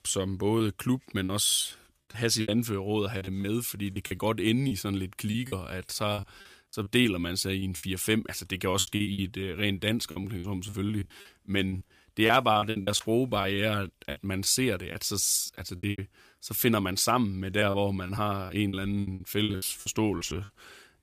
som både klub, men også have sit anførerråd og have det med, fordi det kan godt ende i sådan lidt klikker, at så, så deler man sig i en 4-5, altså det kan også ske i et rent dansk omklædningsrum selvfølgelig, men det er bare den der sprogbarriere, at man ser det, altså, altså det så finder man sammen med der, hvor man har en eller anden fælles forståelse.